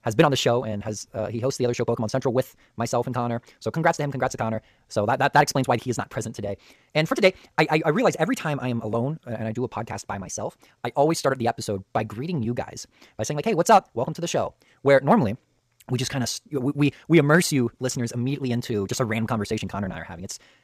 has been on the show and has uh, he hosts the other show, Pokemon Central, with myself and Connor. So congrats to him, congrats to Connor. So that that that explains why he is not present today. And for today, I, I, I realize every time I am alone and I do a podcast by myself, I always started the episode by greeting you guys, by saying, like, hey, what's up? Welcome to the show. Where normally we just kind of st- we, we we immerse you listeners immediately into just a random conversation Connor and I are having it's